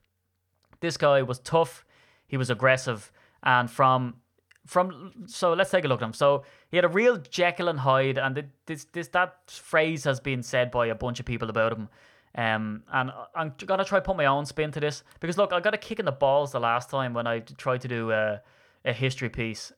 This guy was tough, he was aggressive, and from from so let's take a look at him. So he had a real Jekyll and Hyde and this this that phrase has been said by a bunch of people about him. Um and I'm gonna try to put my own spin to this because look, I got a kick in the balls the last time when I tried to do a, a history piece